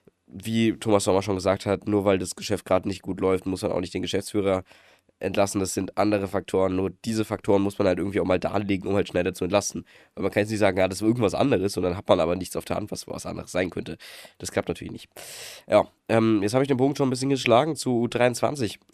Wie Thomas Sommer schon gesagt hat, nur weil das Geschäft gerade nicht gut läuft, muss man auch nicht den Geschäftsführer entlassen. Das sind andere Faktoren. Nur diese Faktoren muss man halt irgendwie auch mal darlegen, um halt Schneider zu entlasten. Weil man kann jetzt nicht sagen, ja, das ist irgendwas anderes und dann hat man aber nichts auf der Hand, was was anderes sein könnte. Das klappt natürlich nicht. Ja, ähm, jetzt habe ich den Bogen schon ein bisschen geschlagen zu U23.